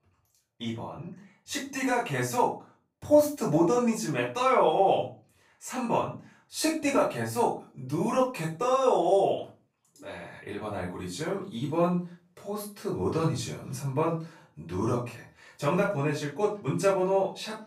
2번 식디가 계속 포스트 모더니즘에 떠요. 3번 식디가 계속 누렇게 떠요. 네, 1번 알고리즘, 2번 포스트 모더니즘, 3번 누렇게. 정답 보내실 곳, 문자번호